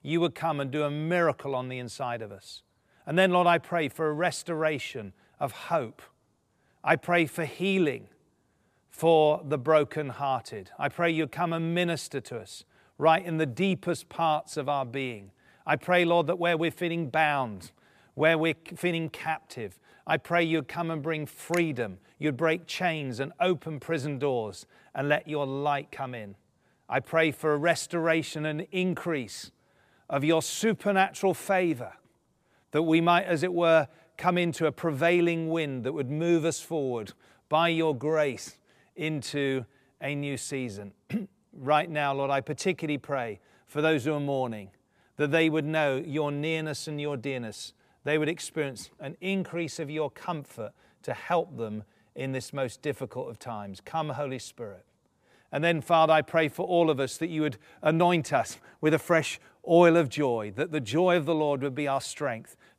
you would come and do a miracle on the inside of us and then lord I pray for a restoration of hope I pray for healing for the broken hearted I pray you come and minister to us right in the deepest parts of our being I pray, Lord, that where we're feeling bound, where we're feeling captive, I pray you'd come and bring freedom. You'd break chains and open prison doors and let your light come in. I pray for a restoration and increase of your supernatural favor, that we might, as it were, come into a prevailing wind that would move us forward by your grace into a new season. Right now, Lord, I particularly pray for those who are mourning. That they would know your nearness and your dearness. They would experience an increase of your comfort to help them in this most difficult of times. Come, Holy Spirit. And then, Father, I pray for all of us that you would anoint us with a fresh oil of joy, that the joy of the Lord would be our strength.